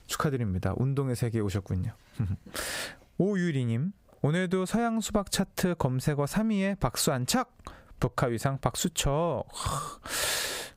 축하드립니다. 운동의 세계에 오셨군요. 오유리님 오늘도 서양 수박 차트 검색어 3위에 박수 안 착. 독하위상 박수쳐